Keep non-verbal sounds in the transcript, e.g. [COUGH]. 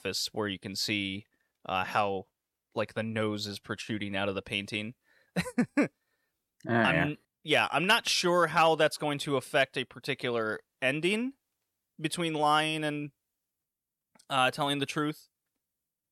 where you can see uh, how like the nose is protruding out of the painting [LAUGHS] uh, I'm, yeah. yeah i'm not sure how that's going to affect a particular ending between lying and uh, telling the truth,